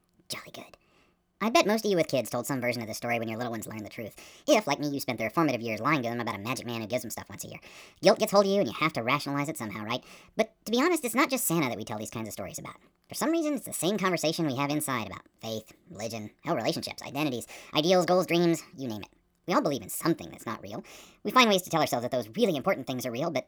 Jolly good. I'd bet most of you with kids told some version of this story when your little ones learned the truth. If, like me, you spent their formative years lying to them about a magic man who gives them stuff once a year, guilt gets hold of you and you have to rationalize it somehow, right? But to be honest, it's not just Santa that we tell these kinds of stories about. For some reason, it's the same conversation we have inside about faith, religion, hell, relationships, identities, ideals, goals, dreams, you name it. We all believe in something that's not real. We find ways to tell ourselves that those really important things are real, but